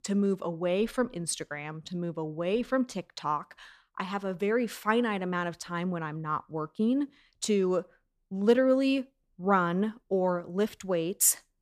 to move away from Instagram, to move away from TikTok. I have a very finite amount of time when I'm not working to literally run or lift weights